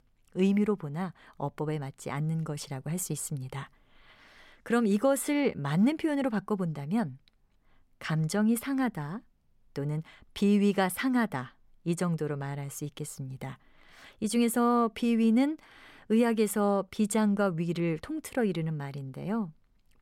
의미로 보나 어법에 맞지 않는 것이라고 할수 있습니다 그럼 이것을 맞는 표현으로 바꿔본다면 감정이 상하다 또는 비위가 상하다 이 정도로 말할 수 있겠습니다. 이 중에서 비위는 의학에서 비장과 위를 통틀어 이루는 말인데요.